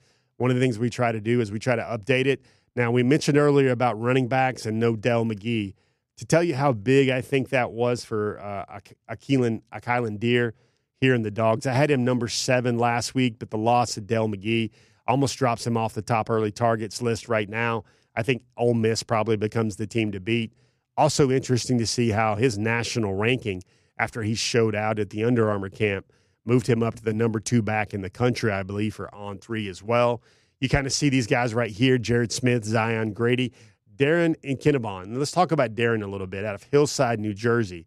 One of the things we try to do is we try to update it. Now, we mentioned earlier about running backs and no Dell McGee. To tell you how big I think that was for uh, a-, a-, a-, Kylan, a Kylan Deer here in the Dogs. I had him number seven last week, but the loss of Dell McGee almost drops him off the top early targets list right now. I think Ole Miss probably becomes the team to beat. Also interesting to see how his national ranking after he showed out at the Under Armour camp Moved him up to the number two back in the country, I believe, for on three as well. You kind of see these guys right here Jared Smith, Zion Grady, Darren and Kennebon. Let's talk about Darren a little bit out of Hillside, New Jersey.